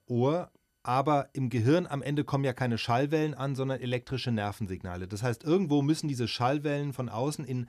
Ohr. Aber im Gehirn am Ende kommen ja keine Schallwellen an, sondern elektrische Nervensignale. Das heißt, irgendwo müssen diese Schallwellen von außen in